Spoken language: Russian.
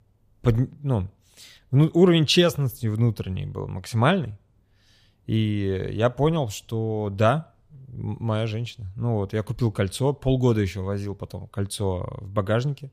под, ну, уровень честности внутренний был максимальный. И я понял, что да, моя женщина, ну вот, я купил кольцо, полгода еще возил потом кольцо в багажнике,